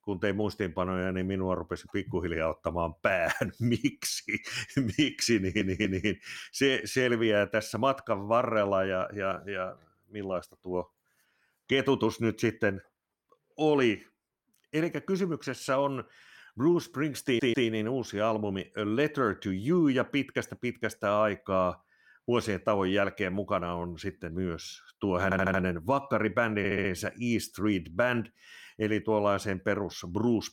kun tein muistiinpanoja, niin minua rupesi pikkuhiljaa ottamaan päähän, miksi, miksi niin se selviää tässä matkan varrella ja, ja, ja millaista tuo ketutus nyt sitten oli, Eli kysymyksessä on Bruce Springsteenin uusi albumi A Letter to You, ja pitkästä pitkästä aikaa vuosien tavoin jälkeen mukana on sitten myös tuo hänen vakkaribändinsä E Street Band, eli tuollaisen perus Bruce